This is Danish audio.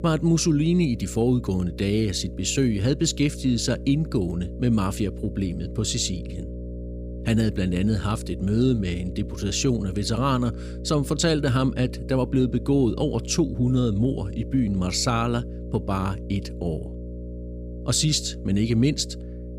var at Mussolini i de forudgående dage af sit besøg havde beskæftiget sig indgående med mafiaproblemet på Sicilien. Han havde blandt andet haft et møde med en deputation af veteraner, som fortalte ham, at der var blevet begået over 200 mord i byen Marsala på bare et år. Og sidst, men ikke mindst,